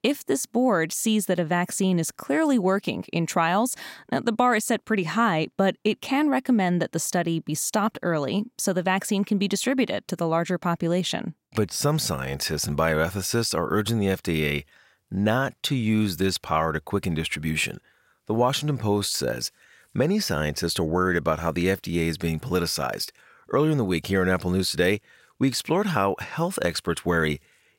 if this board sees that a vaccine is clearly working in trials, the bar is set pretty high, but it can recommend that the study be stopped early so the vaccine can be distributed to the larger population. But some scientists and bioethicists are urging the FDA. Not to use this power to quicken distribution. The Washington Post says many scientists are worried about how the FDA is being politicized. Earlier in the week, here on Apple News Today, we explored how health experts worry